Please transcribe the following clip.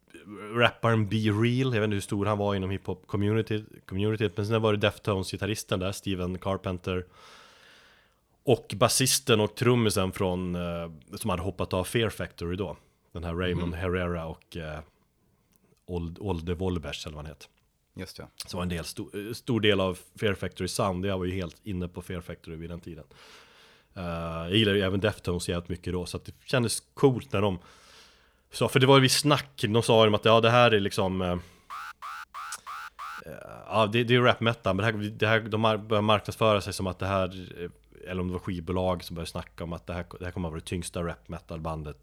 rapparen B-Real, jag vet inte hur stor han var inom hiphop community men sen var det deftones Tones-gitarristen där, Steven Carpenter. Och basisten och trummisen från, som hade hoppat av ha Factory då. Den här Raymond mm. Herrera och Old, Olde Wolbers eller vad heter. Just ja. Som var en del, stor del av Fear Factory sound. Jag var ju helt inne på Fear Factory vid den tiden. Jag gillar ju även Deftones jävligt mycket då. Så det kändes coolt när de för det var ju visst snack. De sa ju att det här är liksom, ja det är ju rap meta. det men de börjar marknadsföra sig som att det här, eller om det var skibolag som började snacka om att det här, det här kommer att vara det tyngsta rap metal-bandet